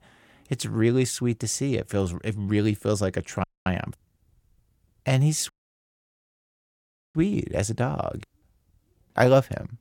It's really sweet to see. It feels it really feels like a triumph. And he's sweet as a dog. I love him.